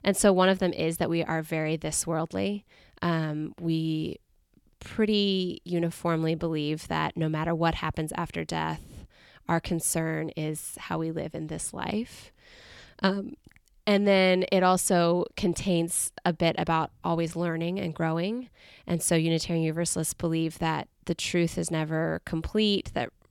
And so one of them is that we are very this worldly. Um, we pretty uniformly believe that no matter what happens after death, our concern is how we live in this life. Um, and then it also contains a bit about always learning and growing. and so unitarian universalists believe that the truth is never complete, that